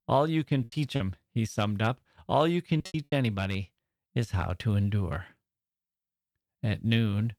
all you can teach him, he summed up all you can teach anybody is how to endure. at noon